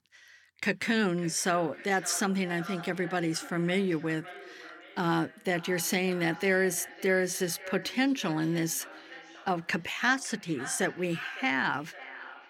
cocoon. So that's something I think everybody's familiar with. Uh, that you're saying that there is there is this potential in this. Of capacities that we have,